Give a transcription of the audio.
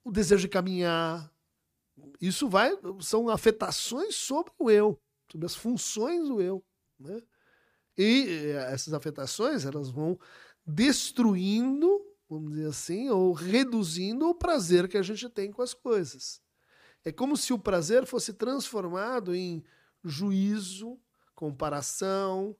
o desejo de caminhar isso vai são afetações sobre o eu sobre as funções do eu né? e essas afetações elas vão destruindo vamos dizer assim ou reduzindo o prazer que a gente tem com as coisas é como se o prazer fosse transformado em juízo comparação